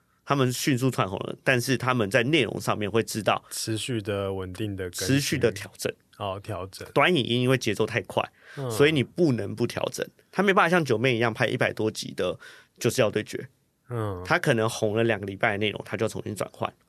，他们迅速窜红了，但是他们在内容上面会知道持续的稳定的持续的调整，哦，调整。短影音因为节奏太快，嗯、所以你不能不调整，他没办法像九妹一样拍一百多集的，就是要对决，嗯，他可能红了两个礼拜的内容，他就要重新转换，嗯